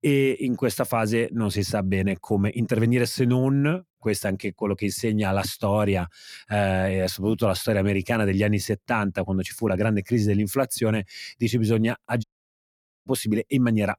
e in questa fase non si sa bene come intervenire se non questo anche è anche quello che insegna la storia, eh, soprattutto la storia americana degli anni 70, quando ci fu la grande crisi dell'inflazione. Dice: Bisogna agire possibile e in maniera